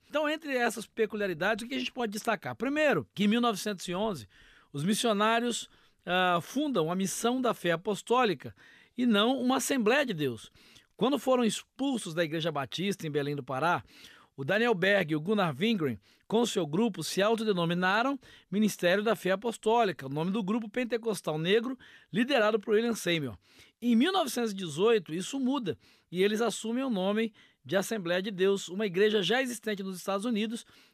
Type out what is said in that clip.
Então, entre essas peculiaridades, o que a gente pode destacar? Primeiro, que em 1911, os missionários ah, fundam a Missão da Fé Apostólica e não uma Assembleia de Deus. Quando foram expulsos da Igreja Batista em Belém do Pará, o Daniel Berg e o Gunnar Wingren, com seu grupo, se autodenominaram Ministério da Fé Apostólica, o nome do grupo pentecostal negro liderado por William Seymour. Em 1918, isso muda e eles assumem o nome. De Assembleia de Deus, uma igreja já existente nos Estados Unidos